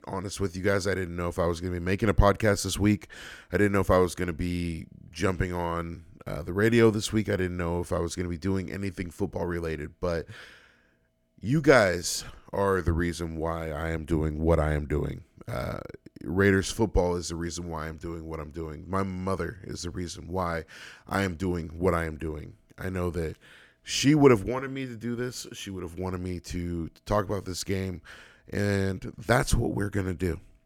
honest with you guys, I didn't know if I was going to be making a podcast this week. I didn't know if I was going to be jumping on uh, the radio this week. I didn't know if I was going to be doing anything football related. But you guys are the reason why I am doing what I am doing. Uh, Raiders football is the reason why I'm doing what I'm doing. My mother is the reason why I am doing what I am doing. I know that she would have wanted me to do this. She would have wanted me to talk about this game. And that's what we're going to do.